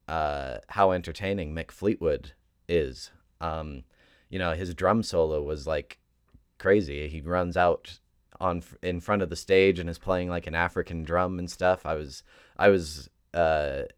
how entertaining Mick Fleetwood is um, you know his drum solo was like crazy he runs out on in front of the stage and is playing like an african drum and stuff i was i was uh,